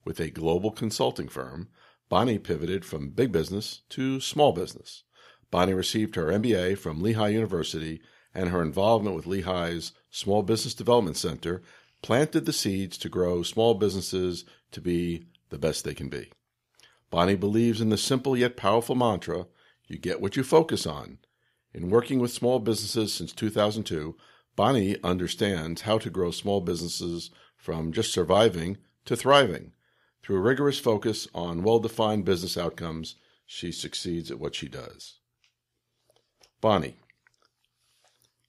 With a global consulting firm, Bonnie pivoted from big business to small business. Bonnie received her MBA from Lehigh University, and her involvement with Lehigh's Small Business Development Center planted the seeds to grow small businesses to be the best they can be. Bonnie believes in the simple yet powerful mantra you get what you focus on. In working with small businesses since 2002, Bonnie understands how to grow small businesses from just surviving to thriving. Through a rigorous focus on well defined business outcomes, she succeeds at what she does. Bonnie,